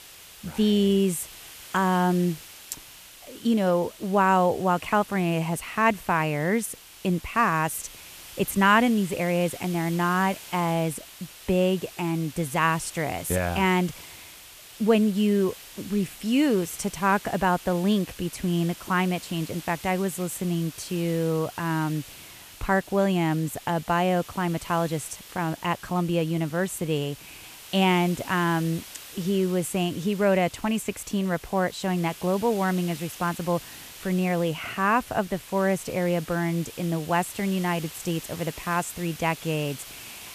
these. Um, you know, while while California has had fires in past, it's not in these areas, and they're not as Big and disastrous, yeah. and when you refuse to talk about the link between climate change, in fact, I was listening to um, Park Williams, a bioclimatologist from at Columbia University, and. Um, He was saying he wrote a 2016 report showing that global warming is responsible for nearly half of the forest area burned in the western United States over the past three decades.